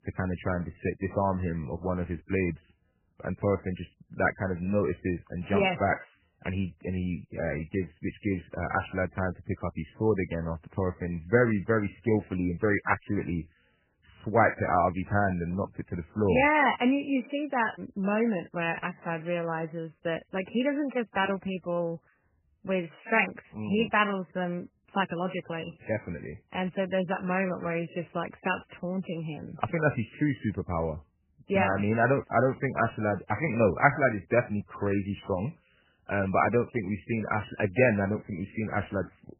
to kind of try and dis- disarm him of one of his blades. And Torafin just like kind of notices and jumps yes. back and he and he, uh, he gives which gives uh, ashlad time to pick up his sword again after thorfin very very skillfully and very accurately swiped it out of his hand and knocked it to the floor yeah and you, you see that moment where ashlad realizes that like he doesn't just battle people with strength mm. he battles them psychologically definitely and so there's that moment where he's just like starts taunting him i think that's his true superpower Do Yeah, you know what i mean i don't i don't think ashlad i think no ashlad is definitely crazy strong um, but I don't think we've seen Ash. Again, I don't think we've seen Ashland's f-